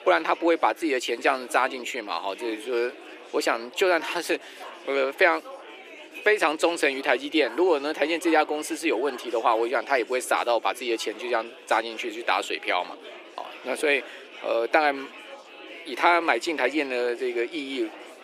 不然他不会把自己的钱这样子扎进去嘛。哈，这就是我想，就算他是呃非常非常忠诚于台积电，如果呢台积电这家公司是有问题的话，我想他也不会傻到把自己的钱就这样扎进去去打水漂嘛。啊、哦，那所以，呃，当然，以他买进台电的这个意义